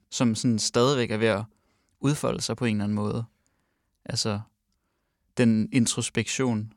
som sådan stadigvæk er ved at udfolde sig på en eller anden måde. Altså den introspektion,